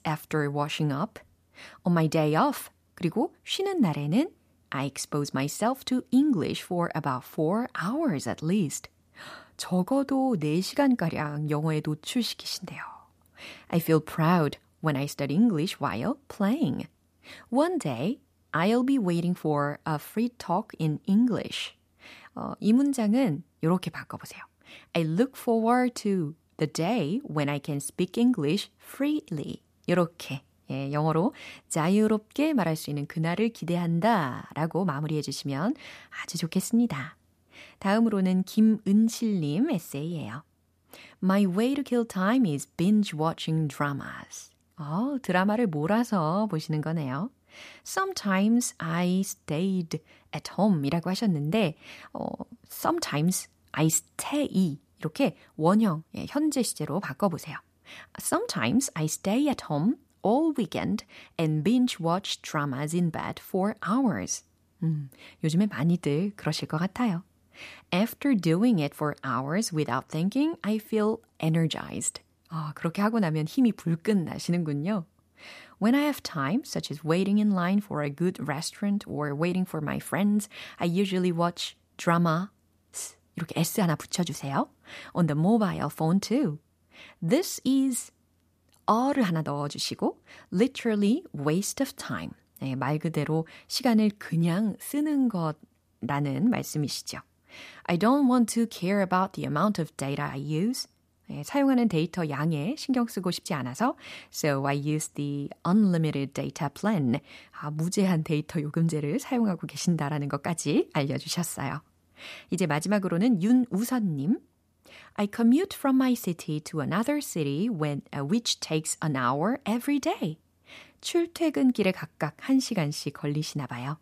after washing up, on my day off, 그리고 쉬는 날에는, I expose myself to English for about four hours at least. 적어도 4시간가량 영어에 노출시키신대요. I feel proud when I study English while playing. One day, I'll be waiting for a free talk in English. Uh, 이 문장은 이렇게 바꿔보세요. I look forward to the day when I can speak English freely. 이렇게. 예, 영어로 자유롭게 말할 수 있는 그날을 기대한다 라고 마무리해 주시면 아주 좋겠습니다. 다음으로는 김은실님 에세이예요. My way to kill time is binge watching dramas. 어, 드라마를 몰아서 보시는 거네요. Sometimes I stayed at home 이라고 하셨는데, 어, sometimes I stay 이렇게 원형, 예, 현재 시제로 바꿔보세요. Sometimes I stay at home All weekend and binge watch dramas in bed for hours. 음, After doing it for hours without thinking, I feel energized. 아, when I have time, such as waiting in line for a good restaurant or waiting for my friends, I usually watch drama on the mobile phone too. This is 어를 하나 넣어주시고, literally waste of time 말 그대로 시간을 그냥 쓰는 것라는 말씀이시죠. I don't want to care about the amount of data I use 사용하는 데이터 양에 신경 쓰고 싶지 않아서, so I use the unlimited data plan 아, 무제한 데이터 요금제를 사용하고 계신다라는 것까지 알려주셨어요. 이제 마지막으로는 윤우선님. I commute from my city to another city which takes an hour every day. 출퇴근 길에 각각 1시간씩 걸리시나 봐요.